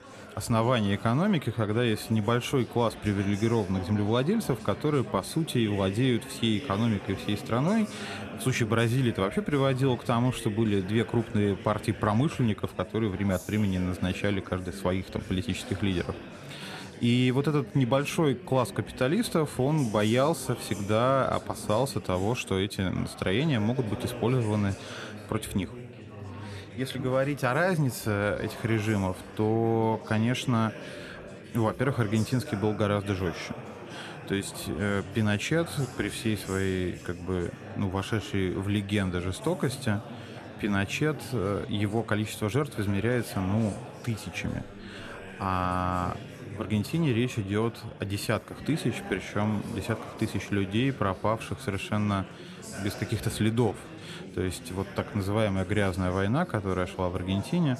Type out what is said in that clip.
основание экономики, когда есть небольшой класс привилегированных землевладельцев, которые по сути владеют всей экономикой всей страной. В случае Бразилии это вообще приводило к тому, что были две крупные партии промышленников, которые время от времени назначали каждый своих там политических лидеров. И вот этот небольшой класс капиталистов он боялся всегда, опасался того что эти настроения могут быть использованы против них. Если говорить о разнице этих режимов, то, конечно, во-первых, аргентинский был гораздо жестче. То есть Пиночет, при всей своей, как бы ну вошедшей в легенду жестокости, Пиночет его количество жертв измеряется, ну, тысячами, а в Аргентине речь идет о десятках тысяч, причем десятках тысяч людей, пропавших совершенно без каких-то следов. То есть вот так называемая грязная война, которая шла в Аргентине,